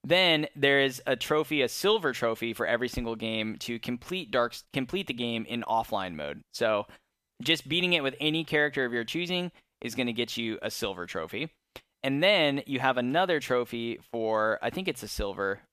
then there is a trophy, a silver trophy, for every single game to complete Dark, complete the game in offline mode. So, just beating it with any character of your choosing is going to get you a silver trophy. And then you have another trophy for, I think it's a silver,